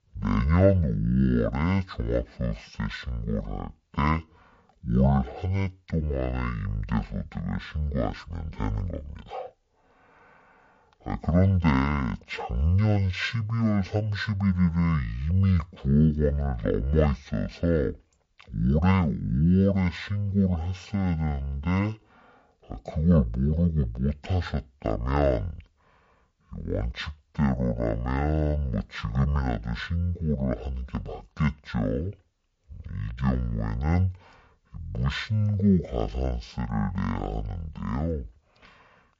내년 5월에 종합소득세 신고를 할때올한해 동안의 임대소득을 신고하시면 되는 겁니다. 아, 그런데 작년 12월 31일에 이미 9억원을 넘어 있어서 올해 5월에 신고를 했어야 되는데 그걸 모르고 못하셨다면 원칙대로라면 뭐 지금이라도 신고를 하는 게 맞겠죠. 이 경우에는 무신고 가산세를 내야 하는데요.